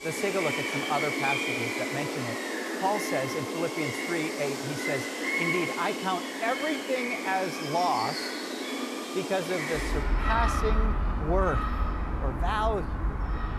Let's take a look at some other passages that mention it. Paul says in Philippians 3 8, he says, Indeed, I count everything as loss because of the surpassing worth or value